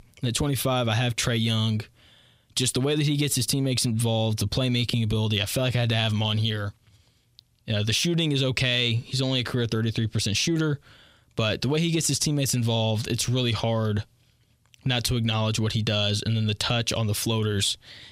And at twenty five, I have Trey Young. Just the way that he gets his teammates involved, the playmaking ability. I felt like I had to have him on here. You know, the shooting is okay. He's only a career thirty three percent shooter, but the way he gets his teammates involved, it's really hard. Not to acknowledge what he does. And then the touch on the floaters